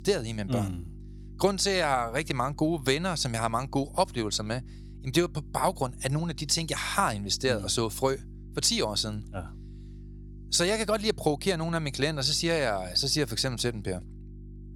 i mine børn. Mm. Grunden til, at jeg har rigtig mange gode venner, som jeg har mange gode oplevelser med, jamen det er jo på baggrund af nogle af de ting, jeg har investeret mm. og så frø for 10 år siden. Ja. Så jeg kan godt lige at provokere nogle af mine klienter, og så, så siger jeg for eksempel til dem, Per,